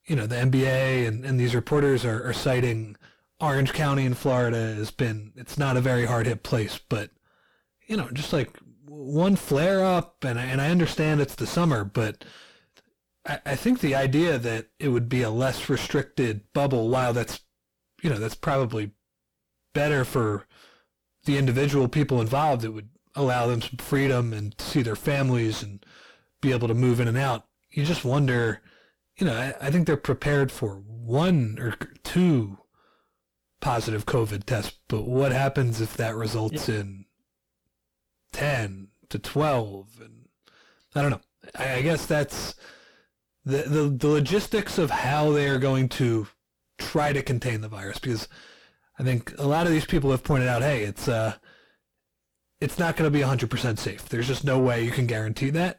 you know, the NBA and, and these reporters are, are citing Orange County in Florida has been, it's not a very hard hit place, but you know, just like one flare up and and I understand it's the summer, but I, I think the idea that it would be a less restricted bubble while that's, you know, that's probably better for the individual people involved. It would allow them some freedom and to see their families and be able to move in and out. You just wonder, you know, I, I think they're prepared for one or two positive COVID tests, but what happens if that results yep. in 10 to 12 and i don't know i guess that's the, the the logistics of how they are going to try to contain the virus because i think a lot of these people have pointed out hey it's uh it's not going to be 100% safe there's just no way you can guarantee that